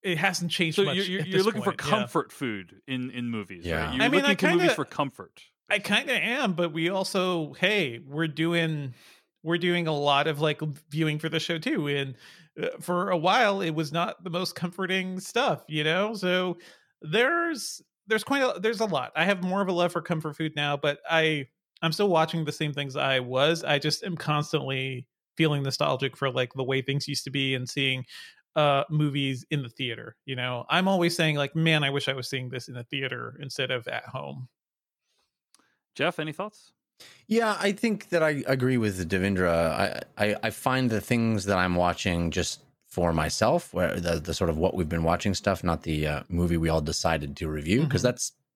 it hasn't changed. So much you're, you're at this looking point. for comfort yeah. food in, in movies. Yeah, right? you're I looking mean, I kinda, for comfort. Basically. I kind of am, but we also, hey, we're doing we're doing a lot of like viewing for the show too. And for a while, it was not the most comforting stuff. You know, so there's there's quite a, there's a lot. I have more of a love for comfort food now, but I i'm still watching the same things i was i just am constantly feeling nostalgic for like the way things used to be and seeing uh movies in the theater you know i'm always saying like man i wish i was seeing this in the theater instead of at home jeff any thoughts yeah i think that i agree with devendra i i, I find the things that i'm watching just for myself where the, the sort of what we've been watching stuff not the uh, movie we all decided to review because mm-hmm. that's